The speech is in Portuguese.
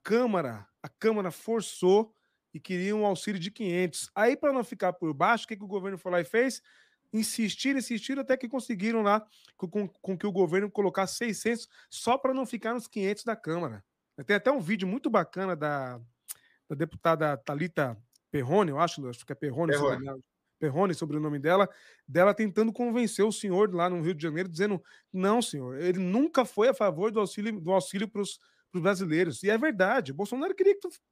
Câmara a Câmara forçou e queria um auxílio de 500. Aí, para não ficar por baixo, o que, que o governo foi lá e fez? Insistir, insistir até que conseguiram lá, com, com que o governo colocasse 600, só para não ficar nos 500 da Câmara. Tem até um vídeo muito bacana da... A deputada Talita Perrone, eu acho, acho que é Perrone, Perrone. sobre o nome dela, dela tentando convencer o senhor lá no Rio de Janeiro, dizendo, não senhor, ele nunca foi a favor do auxílio, do auxílio para os brasileiros, e é verdade, Bolsonaro queria que